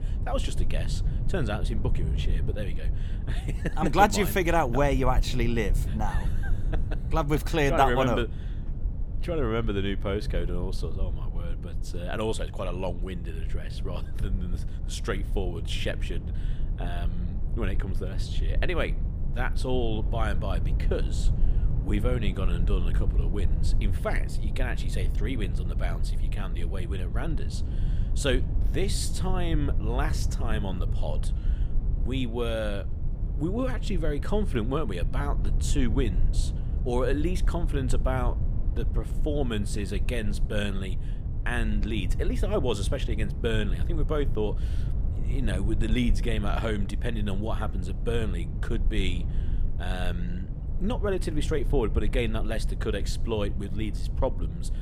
that was just a guess. Turns out it's in Buckinghamshire, but there you go. I'm glad you've figured out where you actually live now. Glad we've cleared that, that one up trying to remember the new postcode and all sorts. oh my word. but uh, and also it's quite a long-winded address rather than, than the, the straightforward Shep-tion, um when it comes to the last year. anyway, that's all by and by because we've only gone and done a couple of wins. in fact, you can actually say three wins on the bounce if you count the away win at randers. so this time, last time on the pod, we were, we were actually very confident, weren't we, about the two wins or at least confident about the performances against Burnley and Leeds. At least I was, especially against Burnley. I think we both thought, you know, with the Leeds game at home, depending on what happens at Burnley, could be um, not relatively straightforward, but a game that Leicester could exploit with Leeds' problems.